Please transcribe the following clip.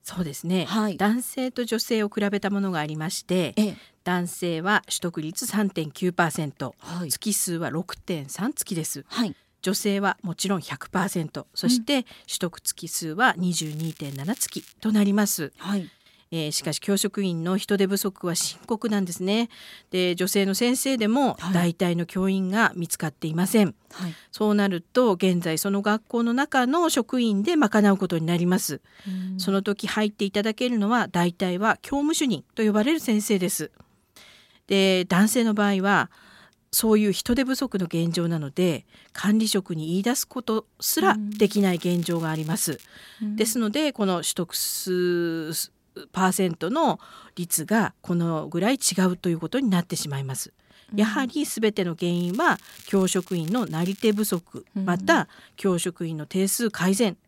そうですね、はい、男性と女性を比べたものがありまして男性は取得率3.9%、はい、月数は6.3月です、はい、女性はもちろん100%そして取得月数は22.7月となりますはいえー、しかし教職員の人手不足は深刻なんですねで女性の先生でも大体の教員が見つかっていません、はいはい、そうなると現在その学校の中の職員で賄うことになります、うん、その時入っていただけるのは大体は教務主任と呼ばれる先生ですで男性の場合はそういう人手不足の現状なので管理職に言い出すことすらできない現状があります、うんうん、ですのでこの取得するパーセントの率がこのぐらい違うということになってしまいます。やはりすべての原因は教職員の成り、手不足、また教職員の定数改善